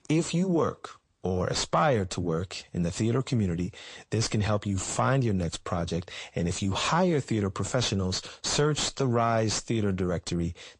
If you work or aspire to work in the theater community, this can help you find your next project. And if you hire theater professionals, search the Rise Theater directory